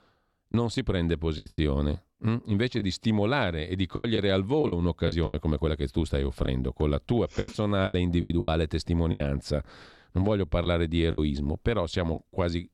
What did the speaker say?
non si prende posizione invece di stimolare e di cogliere al volo un'occasione come quella che tu stai offrendo con la tua personale, individuale testimonianza. Non voglio parlare di eroismo, però siamo quasi